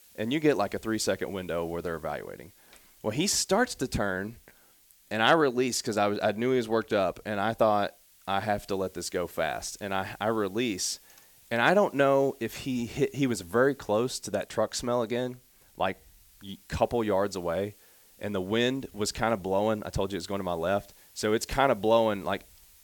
and you get like a three second window where they're evaluating. Well, he starts to turn and I release because I was I knew he was worked up, and I thought I have to let this go fast, and I, I release, and I don't know if he hit he was very close to that truck smell again, like y- couple yards away, and the wind was kind of blowing I told you it was going to my left, so it's kind of blowing like